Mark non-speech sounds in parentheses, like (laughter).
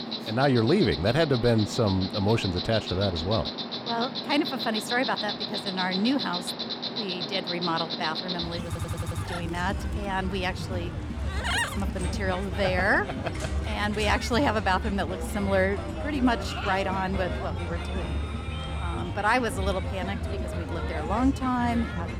And now you're leaving. That had to have been some emotions attached to that as well. Well, kind of a funny story about that, because in our new house, we did remodel the bathroom. Emily was doing that. And we actually took some of the materials there (laughs) and we actually have a bathroom that looks similar pretty much right on with what we were doing um, but i was a little panicked because we'd lived there a long time had